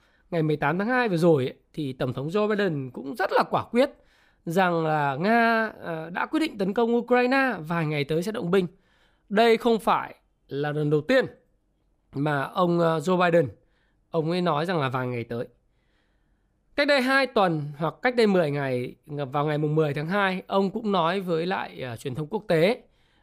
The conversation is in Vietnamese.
ngày 18 tháng 2 vừa rồi ấy, thì Tổng thống Joe Biden cũng rất là quả quyết rằng là Nga đã quyết định tấn công Ukraine vài ngày tới sẽ động binh. Đây không phải là lần đầu tiên mà ông Joe Biden ông ấy nói rằng là vài ngày tới. Cách đây 2 tuần hoặc cách đây 10 ngày vào ngày mùng 10 tháng 2, ông cũng nói với lại uh, truyền thông quốc tế